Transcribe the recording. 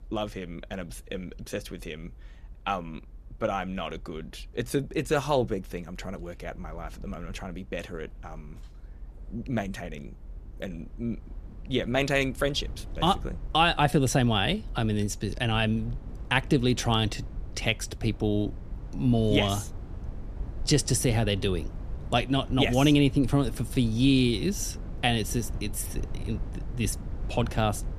love him and am obsessed with him, um, but I'm not a good. It's a it's a whole big thing I'm trying to work out in my life at the moment. I'm trying to be better at. Um, maintaining and yeah maintaining friendships basically i, I, I feel the same way i'm in this and i'm actively trying to text people more yes. just to see how they're doing like not not yes. wanting anything from it for, for years and it's this it's in this podcast